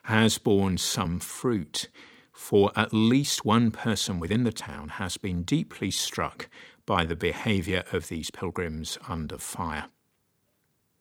has borne some fruit, for at least one person within the town has been deeply struck by the behaviour of these pilgrims under fire.